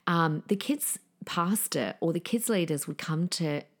um, the kids' pastor or the kids' leaders would come to